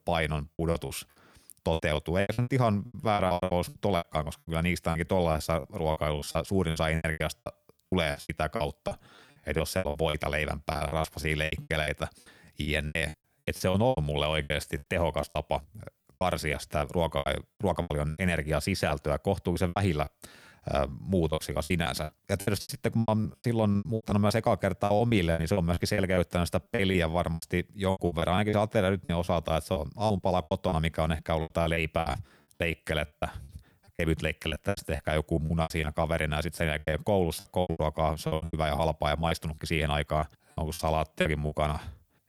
painon pudotus toteutuu. Eikä se nyt ihan väärä arvo olisi nyt olekaan, koska kyllä niistä ainakin tuollaisessa ruokailussa suurin osa energiasta tulee sitä kautta, että jos siellä on voita leivän päällä, rasvasia leikkeleitä, et se on ollut mulle oikeasti tehokas tapa karsia sitä ruoka- ruokavalion energiaa sisältöä kohtuullisen vähillä äh, muutoksilla sinänsä. Ja tietysti sitten kun mä oon silloin muuttanut myös ekaa kertaa omille, niin se on myöskin selkeyttänyt sitä peliä varmasti jonkun verran. Ainakin se ateria nyt me osalta, että se on aamupala kotona, mikä on ehkä ollut jotain leipää leikkelettä kevyt leikkelettä ja sitten ehkä joku muna siinä kaverina ja sitten sen jälkeen koulussa kouluruokaa, se on hyvä ja halpaa ja maistunutkin siihen aikaan, onko salaattiakin mukana,